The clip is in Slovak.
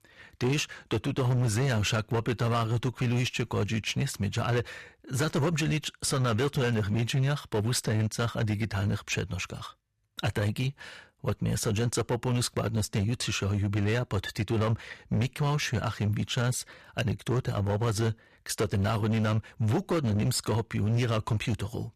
Też do tutoho muzeum szak wopytawa ware kwilu iście kodzic nie ale za to są so na wirtualnych widżeniach po ustańcach a digitalnych przednoszkach. A taki Was mir Sargen Zapoponis gewachsen ist, der jüdische Jubiläa, hat Titulum Mikwaus für Achim Witschas. Anekdote nim Abrazo, dass Naruninam, Narrinam wukenenimske Hobbierer Computero.